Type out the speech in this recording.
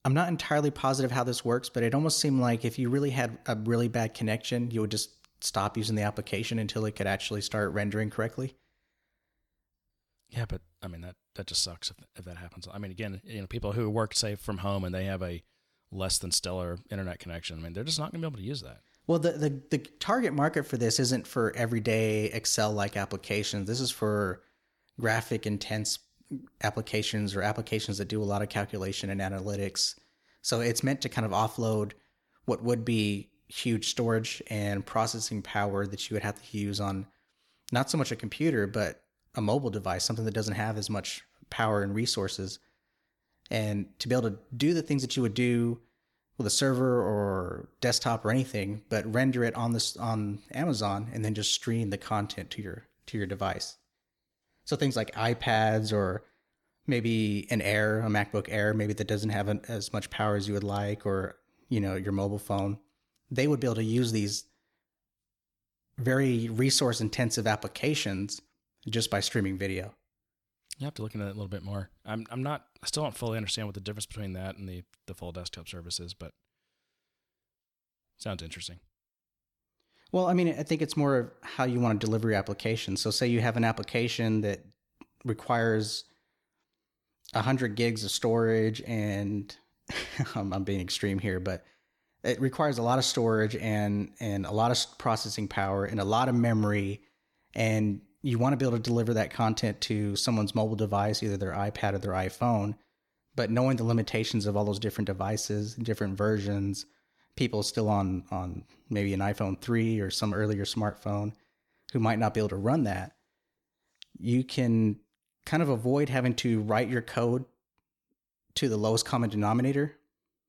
I'm not entirely positive how this works, but it almost seemed like if you really had a really bad connection, you would just stop using the application until it could actually start rendering correctly. Yeah, but I mean that that just sucks if, if that happens. I mean, again, you know people who work say from home and they have a less than stellar internet connection. I mean, they're just not going to be able to use that. Well the, the the target market for this isn't for everyday Excel-like applications. This is for graphic intense applications or applications that do a lot of calculation and analytics. So it's meant to kind of offload what would be huge storage and processing power that you would have to use on not so much a computer, but a mobile device, something that doesn't have as much power and resources. And to be able to do the things that you would do With a server or desktop or anything, but render it on this on Amazon and then just stream the content to your, to your device. So things like iPads or maybe an Air, a MacBook Air, maybe that doesn't have as much power as you would like, or, you know, your mobile phone, they would be able to use these very resource intensive applications just by streaming video have to look into that a little bit more I'm, I'm not i still don't fully understand what the difference between that and the the full desktop services but sounds interesting well i mean i think it's more of how you want to deliver your application so say you have an application that requires a 100 gigs of storage and i'm being extreme here but it requires a lot of storage and and a lot of processing power and a lot of memory and you want to be able to deliver that content to someone's mobile device, either their iPad or their iPhone, but knowing the limitations of all those different devices, different versions, people still on on maybe an iPhone 3 or some earlier smartphone who might not be able to run that, you can kind of avoid having to write your code to the lowest common denominator